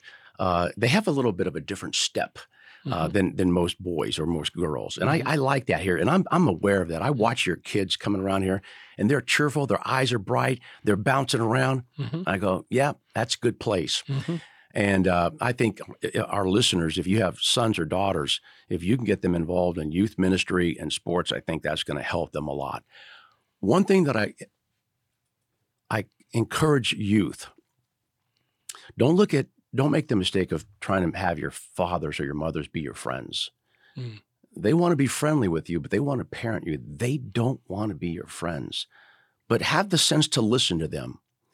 they have a little bit of a different step uh, mm-hmm. than than most boys or most girls, and mm-hmm. I, I like that here. And I'm I'm aware of that. I watch your kids coming around here, and they're cheerful, their eyes are bright, they're bouncing around. Mm-hmm. I go, yeah, that's a good place. Mm-hmm. And uh, I think our listeners, if you have sons or daughters, if you can get them involved in youth ministry and sports, I think that's going to help them a lot one thing that i i encourage youth don't look at don't make the mistake of trying to have your fathers or your mothers be your friends mm. they want to be friendly with you but they want to parent you they don't want to be your friends but have the sense to listen to them